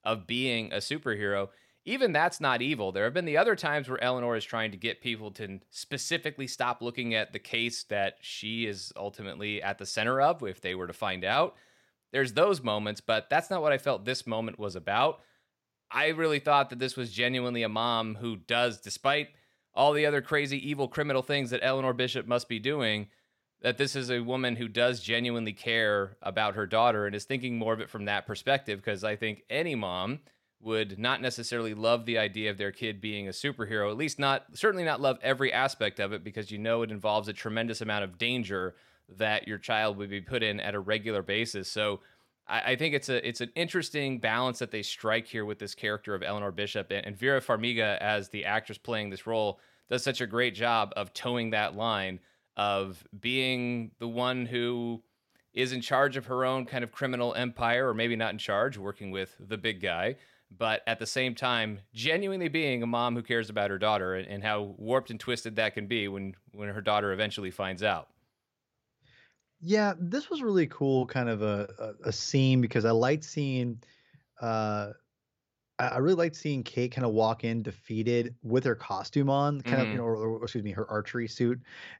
of being a superhero. Even that's not evil. There have been the other times where Eleanor is trying to get people to specifically stop looking at the case that she is ultimately at the center of if they were to find out. There's those moments, but that's not what I felt this moment was about. I really thought that this was genuinely a mom who does, despite all the other crazy, evil, criminal things that Eleanor Bishop must be doing, that this is a woman who does genuinely care about her daughter and is thinking more of it from that perspective. Because I think any mom would not necessarily love the idea of their kid being a superhero, at least, not certainly not love every aspect of it, because you know it involves a tremendous amount of danger. That your child would be put in at a regular basis. So I, I think it's, a, it's an interesting balance that they strike here with this character of Eleanor Bishop. And, and Vera Farmiga, as the actress playing this role, does such a great job of towing that line of being the one who is in charge of her own kind of criminal empire, or maybe not in charge, working with the big guy, but at the same time, genuinely being a mom who cares about her daughter and, and how warped and twisted that can be when, when her daughter eventually finds out. Yeah, this was really cool kind of a, a, a scene because I liked seeing... uh, I really liked seeing Kate kind of walk in defeated with her costume on, kind mm. of, you know, or, or, excuse me, her archery suit